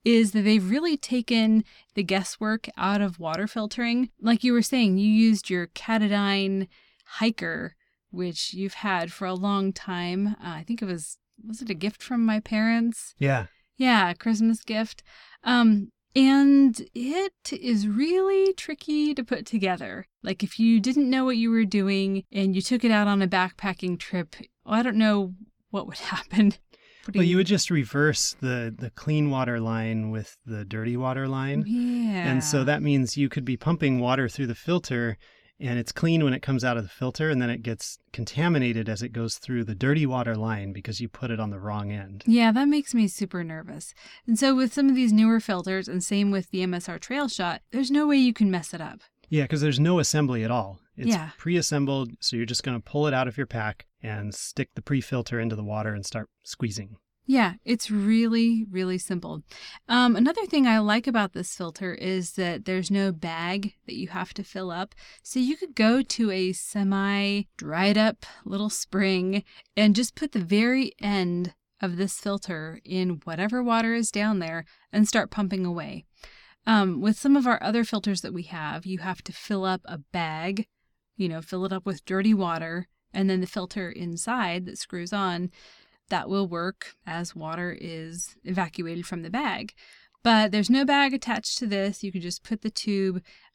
is that they've really taken the guesswork out of water filtering. Like you were saying, you used your Katadyn Hiker, which you've had for a long time. Uh, I think it was. Was it a gift from my parents? Yeah, yeah, a Christmas gift. Um, and it is really tricky to put together. Like, if you didn't know what you were doing and you took it out on a backpacking trip, well, I don't know what would happen. What you- well, you would just reverse the the clean water line with the dirty water line. Yeah, and so that means you could be pumping water through the filter. And it's clean when it comes out of the filter, and then it gets contaminated as it goes through the dirty water line because you put it on the wrong end. Yeah, that makes me super nervous. And so, with some of these newer filters, and same with the MSR Trail Shot, there's no way you can mess it up. Yeah, because there's no assembly at all. It's yeah. pre assembled, so you're just going to pull it out of your pack and stick the pre filter into the water and start squeezing. Yeah, it's really, really simple. Um, another thing I like about this filter is that there's no bag that you have to fill up. So you could go to a semi dried up little spring and just put the very end of this filter in whatever water is down there and start pumping away. Um, with some of our other filters that we have, you have to fill up a bag, you know, fill it up with dirty water, and then the filter inside that screws on. That will work as water is evacuated from the bag. But there's no bag attached to this. You can just put the tube